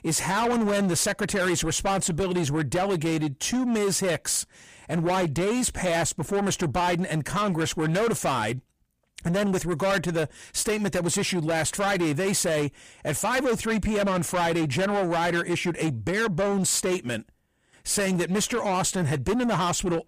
is how and when the secretary's responsibilities were delegated to ms. hicks and why days passed before mr. biden and congress were notified. and then with regard to the statement that was issued last friday, they say, at 5.03 p.m. on friday, general ryder issued a bare bones statement saying that mr. austin had been in the hospital